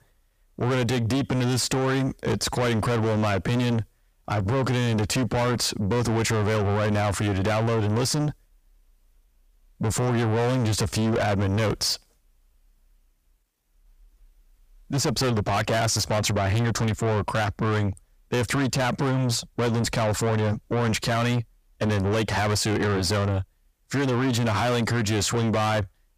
We're going to dig deep into this story. It's quite incredible, in my opinion. I've broken it into two parts, both of which are available right now for you to download and listen. Before we get rolling, just a few admin notes. This episode of the podcast is sponsored by Hangar 24 Craft Brewing. They have three tap rooms Redlands, California, Orange County, and then Lake Havasu, Arizona. If you're in the region, I highly encourage you to swing by.